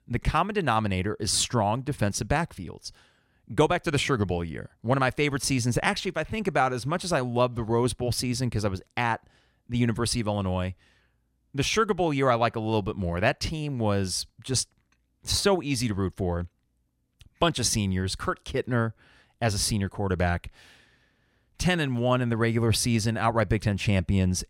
the common denominator is strong defensive backfields go back to the sugar bowl year one of my favorite seasons actually if i think about it as much as i love the rose bowl season because i was at the university of illinois the sugar bowl year i like a little bit more that team was just so easy to root for bunch of seniors kurt kittner as a senior quarterback 10 and 1 in the regular season outright big 10 champions